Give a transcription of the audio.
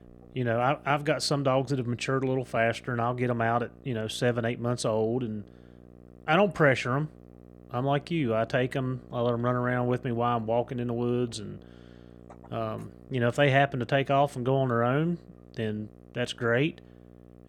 You know, I, I've got some dogs that have matured a little faster, and I'll get them out at you know seven, eight months old, and I don't pressure them. I'm like you. I take them. I let them run around with me while I'm walking in the woods and. Um, you know, if they happen to take off and go on their own, then that's great.